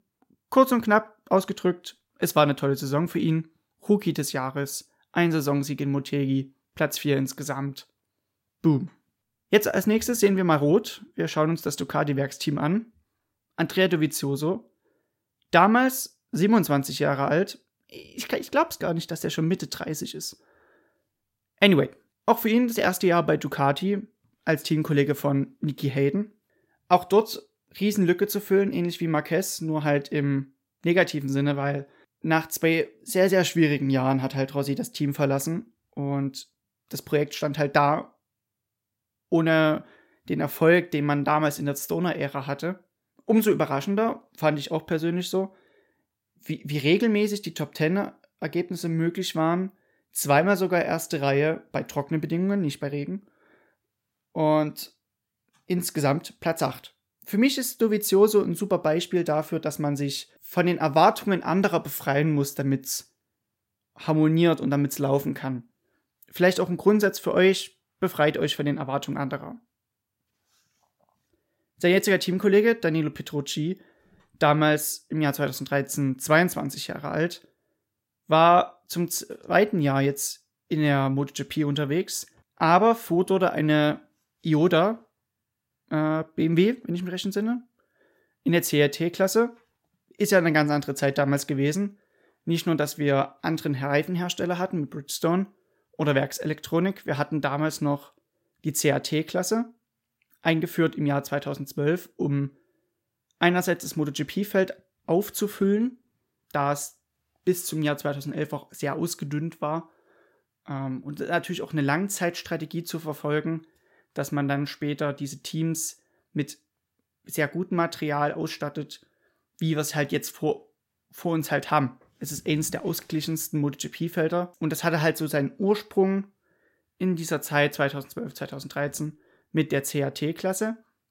Kurz und knapp ausgedrückt, es war eine tolle Saison für ihn. Rookie des Jahres, ein Saisonsieg in Motegi, Platz 4 insgesamt. Boom. Jetzt als nächstes sehen wir mal rot. Wir schauen uns das Ducati-Werksteam an. Andrea Dovizioso. Damals 27 Jahre alt. Ich, ich glaube es gar nicht, dass er schon Mitte 30 ist. Anyway, auch für ihn das erste Jahr bei Ducati als Teamkollege von Niki Hayden. Auch dort. Riesenlücke zu füllen, ähnlich wie Marquez, nur halt im negativen Sinne, weil nach zwei sehr, sehr schwierigen Jahren hat halt Rossi das Team verlassen und das Projekt stand halt da, ohne den Erfolg, den man damals in der Stoner-Ära hatte. Umso überraschender fand ich auch persönlich so, wie, wie regelmäßig die Top Ten-Ergebnisse möglich waren. Zweimal sogar erste Reihe bei trockenen Bedingungen, nicht bei Regen. Und insgesamt Platz 8. Für mich ist Dovizioso ein super Beispiel dafür, dass man sich von den Erwartungen anderer befreien muss, damit es harmoniert und damit laufen kann. Vielleicht auch ein Grundsatz für euch, befreit euch von den Erwartungen anderer. Sein jetziger Teamkollege, Danilo Petrucci, damals im Jahr 2013 22 Jahre alt, war zum zweiten Jahr jetzt in der MotoGP unterwegs, aber fuhr dort eine IOTA, BMW, wenn ich mich recht entsinne, in der CAT-Klasse. Ist ja eine ganz andere Zeit damals gewesen. Nicht nur, dass wir anderen Reifenhersteller hatten, mit Bridgestone oder Werkselektronik. Wir hatten damals noch die CAT-Klasse eingeführt im Jahr 2012, um einerseits das MotoGP-Feld aufzufüllen, da es bis zum Jahr 2011 auch sehr ausgedünnt war, und natürlich auch eine Langzeitstrategie zu verfolgen, dass man dann später diese Teams mit sehr gutem Material ausstattet, wie wir es halt jetzt vor, vor uns halt haben. Es ist eines der ausgeglichensten MotoGP-Felder. Und das hatte halt so seinen Ursprung in dieser Zeit 2012, 2013, mit der cat klasse